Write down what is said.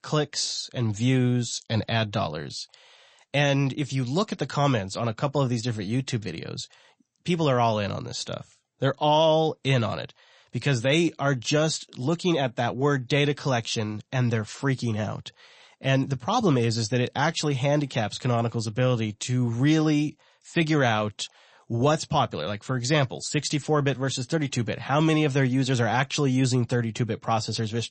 clicks and views and ad dollars. And if you look at the comments on a couple of these different YouTube videos, people are all in on this stuff. They're all in on it because they are just looking at that word data collection and they're freaking out. And the problem is, is that it actually handicaps Canonical's ability to really figure out. What's popular? Like for example, 64-bit versus 32-bit, how many of their users are actually using 32-bit processors